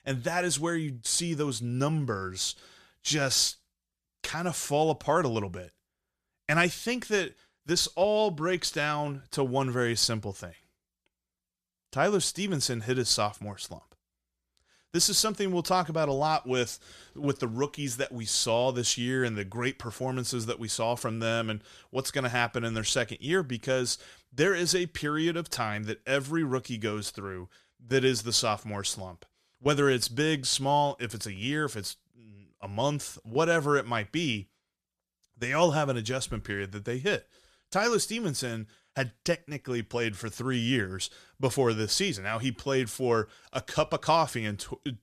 And that is where you'd see those numbers just kind of fall apart a little bit. And I think that this all breaks down to one very simple thing. Tyler Stevenson hit his sophomore slump. This is something we'll talk about a lot with with the rookies that we saw this year and the great performances that we saw from them and what's going to happen in their second year because there is a period of time that every rookie goes through that is the sophomore slump. Whether it's big, small, if it's a year, if it's a month, whatever it might be, they all have an adjustment period that they hit. Tyler Stevenson had technically played for three years before this season. Now he played for a cup of coffee in